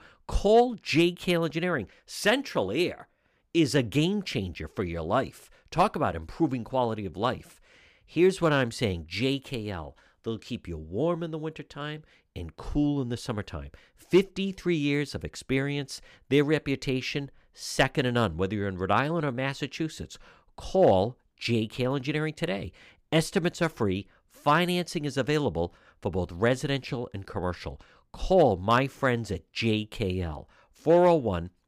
Call JKL Engineering. Central Air is a game changer for your life. Talk about improving quality of life. Here's what I'm saying JKL, they'll keep you warm in the wintertime and cool in the summertime. 53 years of experience, their reputation, Second and none, whether you're in Rhode Island or Massachusetts, call JKL Engineering today. Estimates are free, financing is available for both residential and commercial. Call my friends at JKL 401